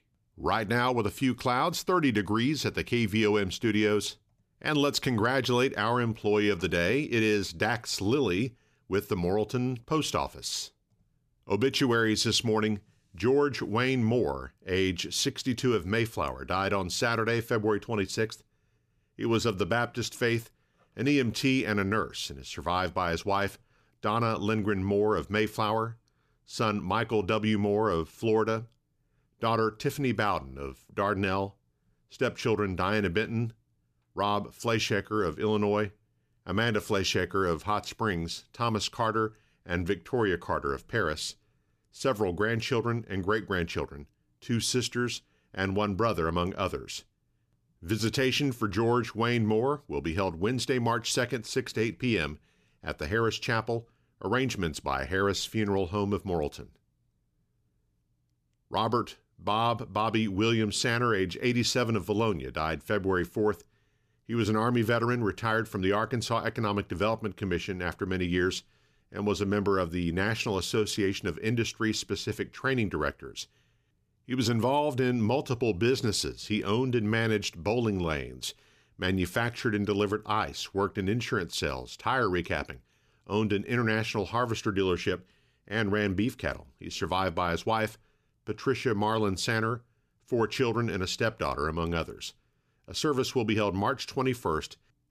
right now with a few clouds 30 degrees at the kvom studios and let's congratulate our employee of the day it is dax lilly with the morrilton post office obituaries this morning george wayne moore age 62 of mayflower died on saturday february 26th he was of the Baptist faith, an EMT and a nurse, and is survived by his wife, Donna Lindgren Moore of Mayflower, son Michael W. Moore of Florida, daughter Tiffany Bowden of Dardanelle, stepchildren Diana Benton, Rob Fleischer of Illinois, Amanda Fleischer of Hot Springs, Thomas Carter and Victoria Carter of Paris, several grandchildren and great-grandchildren, two sisters and one brother, among others. Visitation for George Wayne Moore will be held Wednesday, March 2nd, 6-8 p.m. at the Harris Chapel, arrangements by Harris Funeral Home of Morrilton. Robert Bob Bobby Williams Sanner, age 87 of Valonia, died February 4th. He was an Army veteran, retired from the Arkansas Economic Development Commission after many years, and was a member of the National Association of Industry Specific Training Directors. He was involved in multiple businesses. He owned and managed bowling lanes, manufactured and delivered ice, worked in insurance sales, tire recapping, owned an international harvester dealership, and ran beef cattle. He's survived by his wife, Patricia Marlin Sanner, four children, and a stepdaughter, among others. A service will be held March 21st